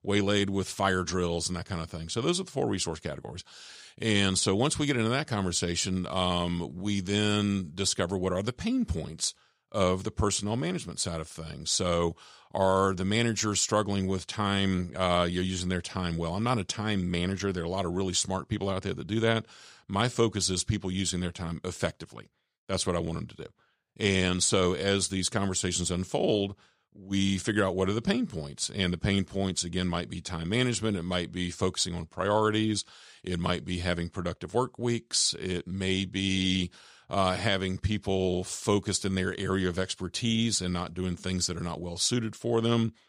waylaid with fire drills and that kind of thing? So those are the four resource categories. And so once we get into that conversation, um, we then discover what are the pain points of the personnel management side of things. So are the managers struggling with time? Uh, you're using their time well. I'm not a time manager. There are a lot of really smart people out there that do that. My focus is people using their time effectively. That's what I want them to do. And so as these conversations unfold, we figure out what are the pain points. And the pain points again might be time management. It might be focusing on priorities. It might be having productive work weeks. It may be uh, having people focused in their area of expertise and not doing things that are not well suited for them.